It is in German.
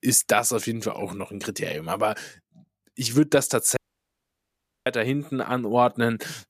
ist das auf jeden Fall auch noch ein Kriterium. Aber ich würde das tatsächlich weiter hinten anordnen,